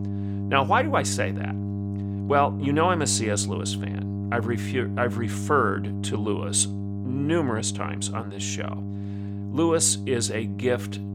Now, why do I say that? Well, you know, I'm a C.S. Lewis fan, I've, refu- I've referred to Lewis numerous times on this show. Lewis is a gift